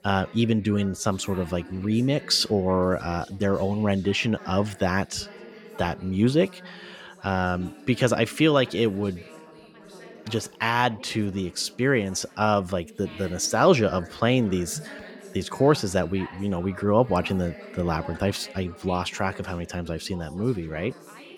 uh, even doing some sort of like remix or uh, their own rendition of that that music? Um, because I feel like it would just add to the experience of like the the nostalgia of playing these these courses that we you know we grew up watching the the labyrinth i've, I've lost track of how many times i've seen that movie right